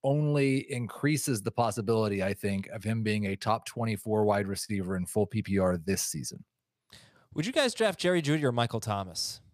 only increases the possibility i think of him being a top 24 wide receiver in full ppr this season would you guys draft jerry judy or michael thomas